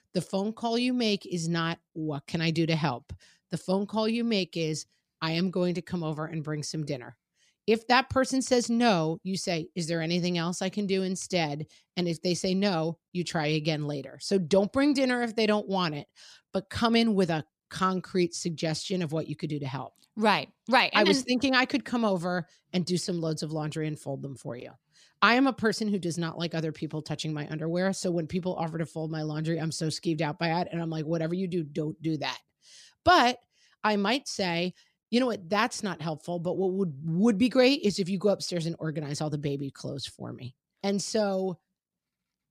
the phone call you make is not, what can I do to help? The phone call you make is, I am going to come over and bring some dinner. If that person says no, you say, Is there anything else I can do instead? And if they say no, you try again later. So don't bring dinner if they don't want it, but come in with a concrete suggestion of what you could do to help. Right, right. I and then- was thinking I could come over and do some loads of laundry and fold them for you. I am a person who does not like other people touching my underwear. So when people offer to fold my laundry, I'm so skeeved out by it. And I'm like, Whatever you do, don't do that. But I might say, you know what, that's not helpful. But what would, would be great is if you go upstairs and organize all the baby clothes for me. And so